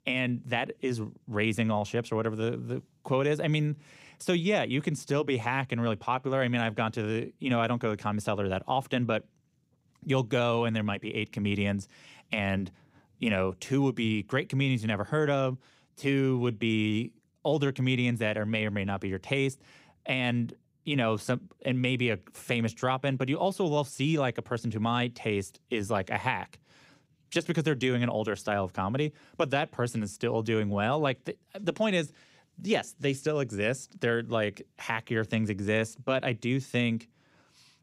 And that is raising all ships, or whatever the, the quote is. I mean, so yeah, you can still be hack and really popular. I mean, I've gone to the, you know, I don't go to the Comedy seller that often, but you'll go and there might be eight comedians. And, you know, two would be great comedians you never heard of, two would be older comedians that are may or may not be your taste. And you know, some and maybe a famous drop in, but you also will see like a person to my taste is like a hack just because they're doing an older style of comedy, but that person is still doing well. Like, the, the point is, yes, they still exist, they're like hackier things exist, but I do think